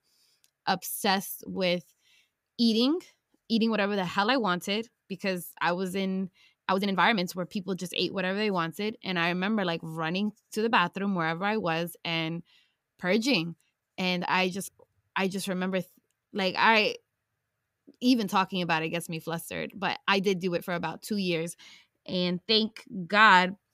obsessed with eating eating whatever the hell I wanted because I was in I was in environments where people just ate whatever they wanted and I remember like running to the bathroom wherever I was and purging and I just I just remember th- like I even talking about it gets me flustered but i did do it for about 2 years and thank god